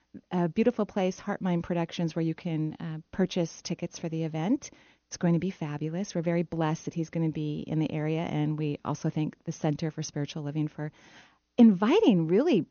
a beautiful place, Heart Mind Productions, where you can uh, purchase tickets for the event. It's going to be fabulous. We're very blessed that he's going to be in the area, and we also thank the Center for Spiritual Living for inviting really